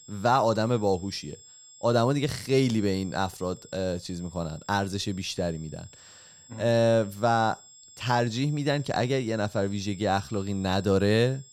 و آدم باهوشیه آدم ها دیگه خیلی به این افراد چیز میکنن ارزش بیشتری میدن و ترجیح میدن که اگر یه نفر ویژگی اخلاقی نداره